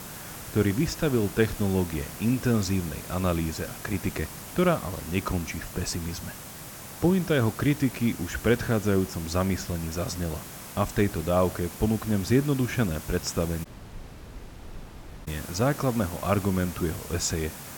ktorý vystavil technológie intenzívnej analýze a kritike, ktorá ale nekončí v pesimizme. Pointa jeho kritiky už v predchádzajúcom zamyslení zaznela. A v tejto dávke ponúknem zjednodušené predstavenie základného argumentu jeho eseje,